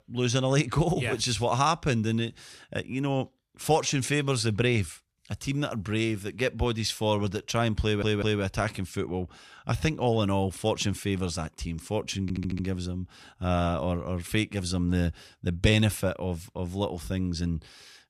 losing a late goal, yeah. which is what happened. And it, you know, fortune favors the brave. A team that are brave, that get bodies forward, that try and play with attacking football, I think all in all, fortune favours that team. Fortune gives them, uh, or or fate gives them, the, the benefit of, of little things. And